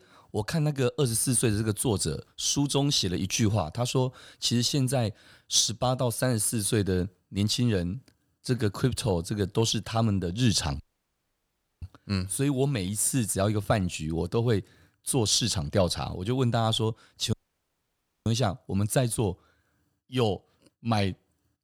，我看那个二十四岁的这个作者，书中写了一句话，他说，其实现在十八到三十四岁的年轻人，这个 crypto 这个都是他们的日常，嗯,嗯，所以我每一次只要一个饭局，我都会做市场调查，我就问大家说，请问一下，我们在座有买